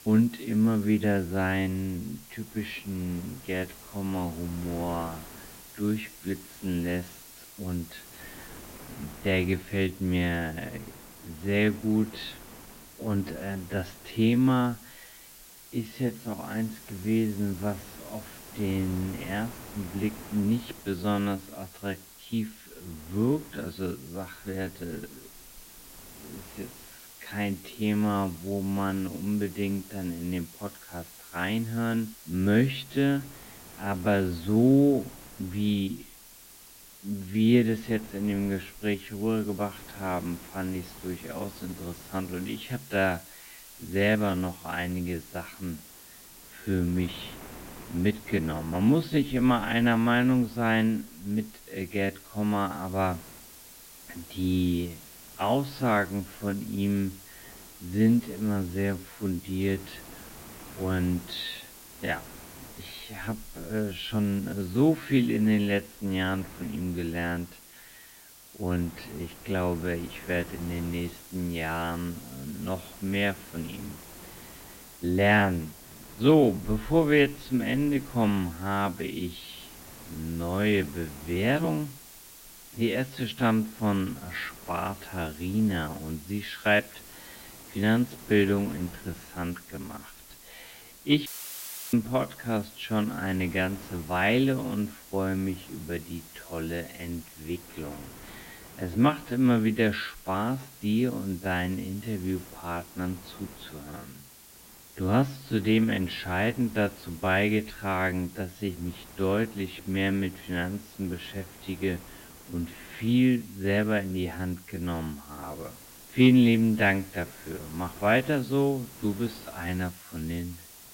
und immer wieder seinen typischen Gerd Kommer-Humor durchblitzen lässt und der gefällt mir sehr gut. Und das Thema ist jetzt auch eins gewesen, was auf den ersten Blick nicht besonders attraktiv wirkt. Also Sachwerte ist jetzt kein Thema, wo man unbedingt dann in den Podcast reinhören möchte. Aber so wie wir das jetzt in dem Gespräch Ruhe gebracht haben, fand ich es durchaus interessant. Und ich habe da selber noch einige Sachen für mich mitgenommen. Man muss nicht immer einer Meinung sein mit Gerd Kommer, aber die Aussagen von ihm sind immer sehr fundiert. Und ja. Ich habe schon so viel in den letzten Jahren von ihm gelernt und ich glaube, ich werde in den nächsten Jahren noch mehr von ihm lernen. So, bevor wir jetzt zum Ende kommen, habe ich neue Bewertungen. Die erste stammt von Sparta rina und sie schreibt, Finanzbildung interessant gemacht. Ich diesen Podcast schon eine ganze Weile und freue mich über die tolle Entwicklung. Es macht immer wieder Spaß, dir und deinen Interviewpartnern zuzuhören. Du hast zudem entscheidend dazu beigetragen, dass ich mich deutlich mehr mit Finanzen beschäftige und viel selber in die Hand genommen habe. Vielen lieben Dank dafür. Mach weiter so. Du bist einer von den